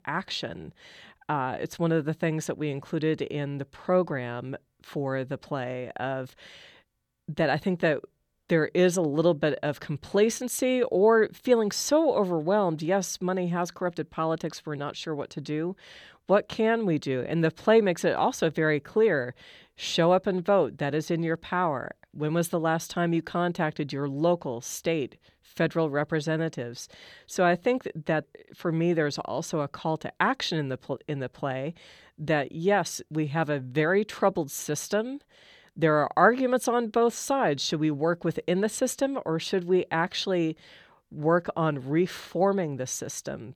action. Uh, it's one of the things that we included in the program for the play of that i think that there is a little bit of complacency or feeling so overwhelmed yes money has corrupted politics we're not sure what to do what can we do and the play makes it also very clear Show up and vote, that is in your power. When was the last time you contacted your local, state, federal representatives? So I think that for me, there's also a call to action in the, pl- in the play that yes, we have a very troubled system. There are arguments on both sides. Should we work within the system or should we actually work on reforming the system?